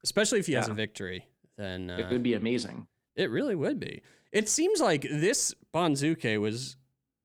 especially if he yeah. has a victory then uh, it would be amazing it really would be it seems like this bonzuke was